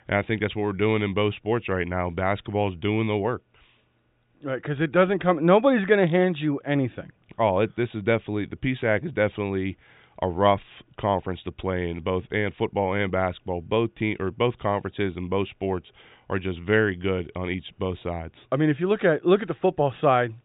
And I think that's what we're doing in both sports right now. Basketball is doing the work. Right, because it doesn't come. Nobody's gonna hand you anything. Oh, it, this is definitely the Peace Act is definitely. A rough conference to play in both and football and basketball. Both teams or both conferences and both sports are just very good on each both sides. I mean, if you look at look at the football side